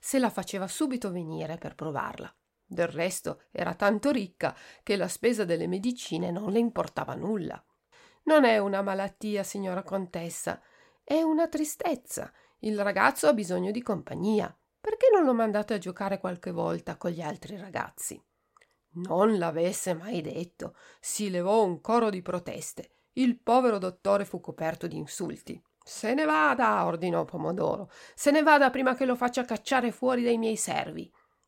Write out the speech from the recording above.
se la faceva subito venire per provarla. Del resto era tanto ricca, che la spesa delle medicine non le importava nulla. Non è una malattia, signora contessa. È una tristezza. Il ragazzo ha bisogno di compagnia. Perché non lo mandate a giocare qualche volta con gli altri ragazzi? Non l'avesse mai detto. Si levò un coro di proteste. Il povero dottore fu coperto di insulti. Se ne vada, ordinò Pomodoro. Se ne vada prima che lo faccia cacciare fuori dai miei servi.